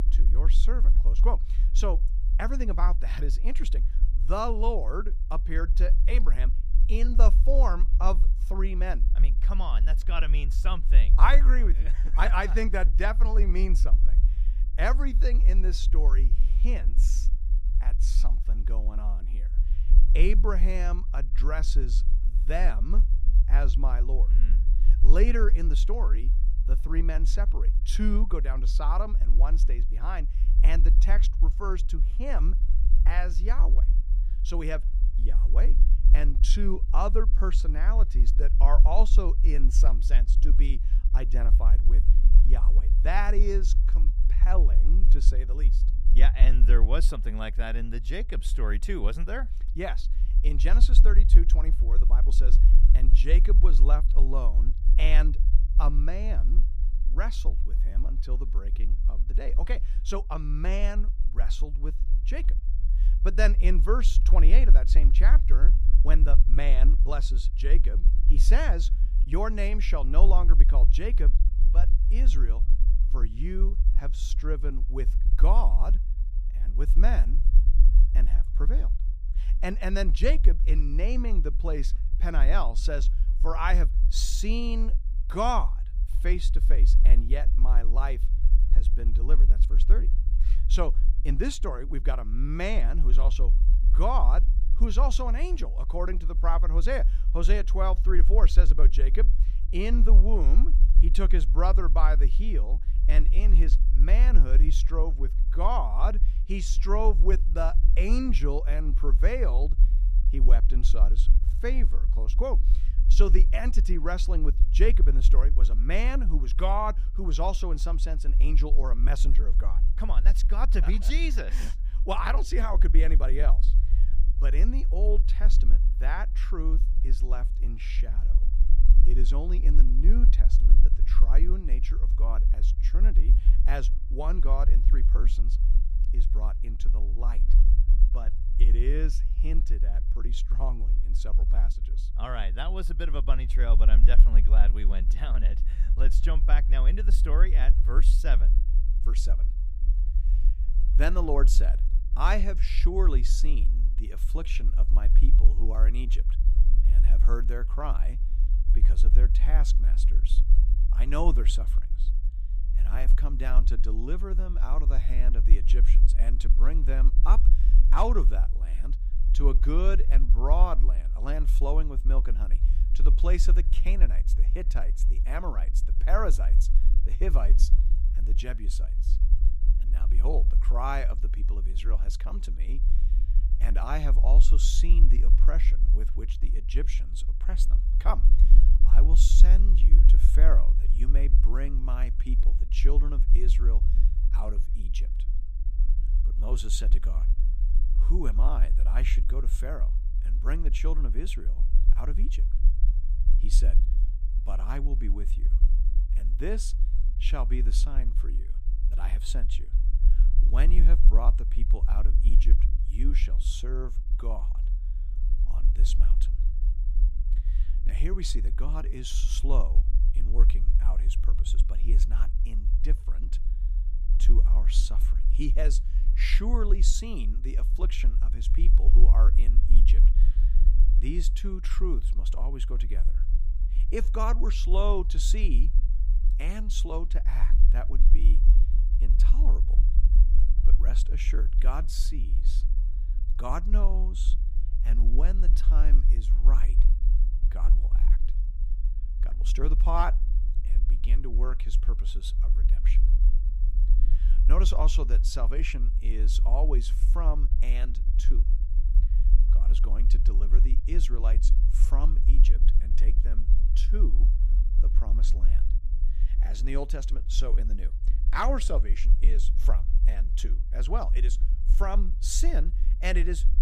Your servant, close quote. So, everything about that is interesting. The Lord appeared to Abraham in the form of three men. I mean, come on, that's got to mean something. I agree with you. I I think that definitely means something. Everything in this story hints at something going on here. Abraham addresses them as my Lord. Mm. Later in the story, the three men separate. Two go down to Sodom and one stays behind, and the text refers to him as Yahweh. So we have Yahweh and two other personalities that are also in some sense to be identified with Yahweh. That is compelling to say the least. Yeah, and there was something like that in the Jacob story too, wasn't there? Yes. In Genesis 32, 24, the Bible says, and Jacob was left alone and a man wrestled with him until the breaking of the day. Okay, so a man wrestled with Jacob. But then in verse 28 of that same chapter, when the man blesses Jacob, he says, "Your name shall no longer be called Jacob, but Israel, for you have striven with God and with men and have prevailed." And and then Jacob in naming the place Peniel says, For I have seen God face to face, and yet my life has been delivered. That's verse 30. So in this story, we've got a man who's also God, who's also an angel, according to the prophet Hosea. Hosea 12, 3 to 4 says about Jacob, In the womb, he took his brother by the heel, and in his manhood, he strove with God, he strove with the angel and prevailed he wept and sought his favor close quote so the entity wrestling with jacob in the story was a man who was god who was also in some sense an angel or a messenger of god come on that's got to be jesus well i don't see how it could be anybody else but in the old testament that truth is left in shadow it is only in the new testament that the triune nature of god as trinity as one god in three persons is brought into the light but it is hinted at pretty strongly in several passages. All right, that was a bit of a bunny trail, but I'm definitely glad we went down it. Let's jump back now into the story at verse 7. Verse 7. Then the Lord said, I have surely seen the affliction of my people who are in Egypt, and have heard their cry because of their taskmasters. I know their sufferings. And I have come down to deliver them out of the hand of the Egyptians, and to bring them up out of that land to a good and broad land, a land flowing with milk and honey, to the place of the Canaanites, the Hittites, the Amorites, the Perizzites, the Hivites, and the Jebusites. And now behold, the cry of the people of Israel has come to me, and I have also seen the oppression with which the Egyptians oppress them. Come. I will send you to Pharaoh that you may bring my people, the children of Israel, out of Egypt. But Moses said to God, Who am I that I should go to Pharaoh and bring the children of Israel out of Egypt? He said, But I will be with you, and this shall be the sign for you that I have sent you. When you have brought the people out of Egypt, you shall serve God on this mountain. Now, here we see that God is slow in working out his purposes, but he is not indifferent to our suffering. He has surely seen the affliction of his people who are in Egypt. These two truths must always go together. If God were slow to see and slow to act, that would be intolerable. But rest assured, God sees, God knows, and when the time is right, God will act. God will stir the pot and begin to work his purposes of redemption. Notice also that salvation is always from and to. God is going to deliver the Israelites from Egypt and take them to the promised land. As in the Old Testament, so in the New. Our salvation is from and to as well. It is from sin, and it is